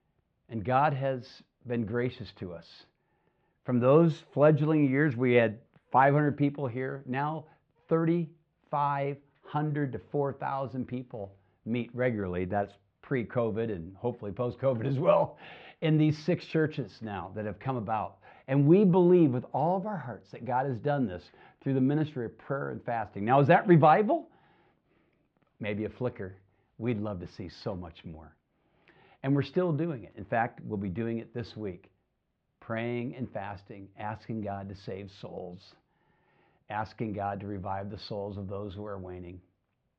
And God has been gracious to us. From those fledgling years we had 500 people here, now 3500 to 4000 people meet regularly. That's Pre COVID and hopefully post COVID as well, in these six churches now that have come about. And we believe with all of our hearts that God has done this through the ministry of prayer and fasting. Now, is that revival? Maybe a flicker. We'd love to see so much more. And we're still doing it. In fact, we'll be doing it this week praying and fasting, asking God to save souls, asking God to revive the souls of those who are waning.